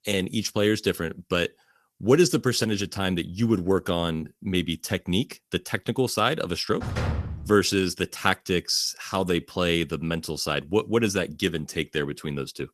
and each player is different, but what is the percentage of time that you would work on maybe technique, the technical side of a stroke? versus the tactics, how they play the mental side. What what is that give and take there between those two?